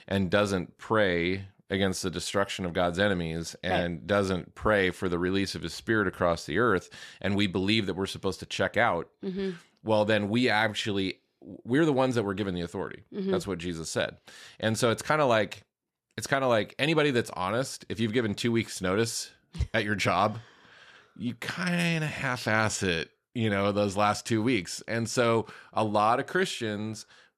and doesn't pray against the destruction of God's enemies and right. doesn't pray for the release of His Spirit across the earth, and we believe that we're supposed to check out. Mm-hmm well then we actually we're the ones that were given the authority mm-hmm. that's what jesus said and so it's kind of like it's kind of like anybody that's honest if you've given two weeks notice at your job you kind of half ass it you know those last two weeks and so a lot of christians